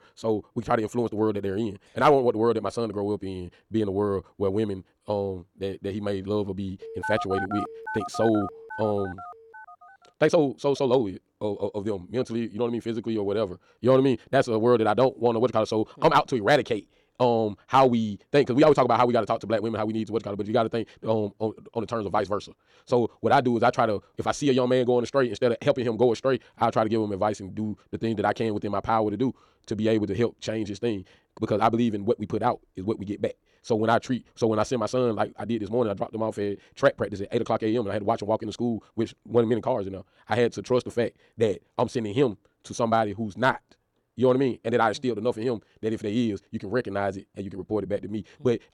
so we try to influence the world that they're in, and I don't want the world that my son to grow up in. Be in a world where women um, that that he may love or be infatuated with think so um, think so so so lowly of, of, of them mentally, you know what I mean? Physically or whatever, you know what I mean? That's a world that I don't wanna. What you call it? So mm-hmm. I'm out to eradicate um, how we think, cause we always talk about how we gotta talk to black women, how we need to what you call it, but you gotta think um, on, on the terms of vice versa. So, what I do is, I try to, if I see a young man going astray, instead of helping him go astray, i try to give him advice and do the things that I can within my power to do to be able to help change his thing. Because I believe in what we put out is what we get back. So, when I treat, so when I send my son, like I did this morning, I dropped him off at track practice at 8 o'clock AM and I had to watch him walk into school with one of many cars in you know. I had to trust the fact that i'm sending him to somebody who's not you know what i mean and that i mm-hmm. instilled enough in him that if there is you can recognize it and you can report it back to me mm-hmm. but